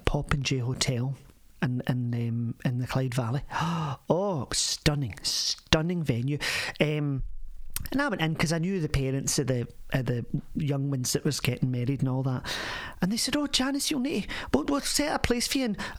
Pop and Jay hotel in in the um, in the clyde valley oh stunning stunning venue um and i went in because i knew the parents of the of the young ones that was getting married and all that and they said, "Oh, Janice, you'll need. To, we'll we we'll set a place for you."